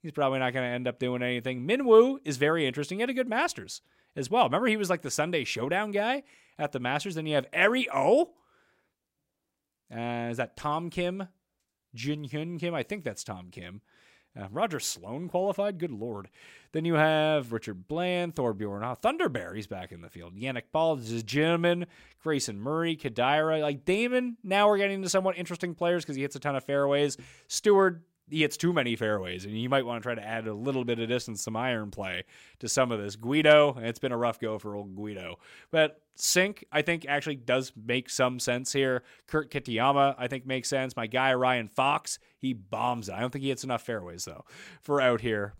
He's probably not going to end up doing anything. Minwoo is very interesting. He had a good Masters as well. Remember, he was like the Sunday Showdown guy at the Masters. Then you have O. Oh. Uh, is that Tom Kim, Jin Hyun Kim? I think that's Tom Kim. Uh, Roger Sloan qualified. Good Lord. Then you have Richard Bland, Thor Bjorn. Oh, Thunderbird. He's back in the field. Yannick Paul is a Grayson Murray, Kedira, like Damon. Now we're getting to somewhat interesting players because he hits a ton of fairways. Stewart. He hits too many fairways, and you might want to try to add a little bit of distance, some iron play, to some of this. Guido, it's been a rough go for old Guido, but Sink, I think, actually does make some sense here. Kurt Kitayama, I think, makes sense. My guy Ryan Fox. He bombs. it. I don't think he hits enough fairways though for out here,